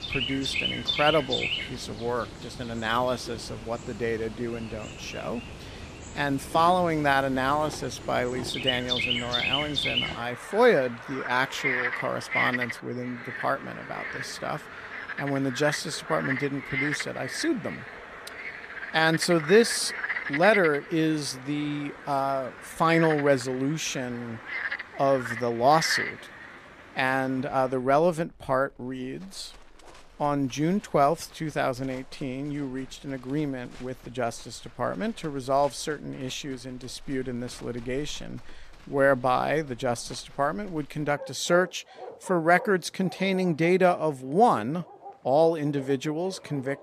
produced an incredible piece of work just an analysis of what the data do and don't show. And following that analysis by Lisa Daniels and Nora Ellingson, I foia the actual correspondence within the department about this stuff. And when the Justice Department didn't produce it, I sued them. And so this letter is the, uh, final resolution of the lawsuit. And, uh, the relevant part reads, on June 12th 2018 you reached an agreement with the justice department to resolve certain issues in dispute in this litigation whereby the justice department would conduct a search for records containing data of one all individuals